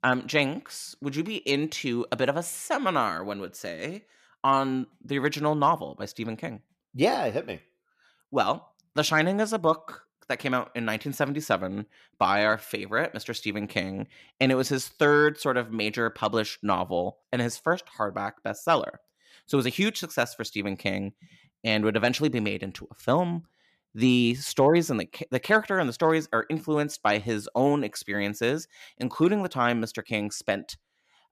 um, Jinx, would you be into a bit of a seminar, one would say, on the original novel by Stephen King? Yeah, it hit me. Well, The Shining is a book that came out in 1977 by our favorite, Mr. Stephen King, and it was his third sort of major published novel and his first hardback bestseller. So it was a huge success for Stephen King and would eventually be made into a film. The stories and the, ca- the character and the stories are influenced by his own experiences, including the time Mr. King spent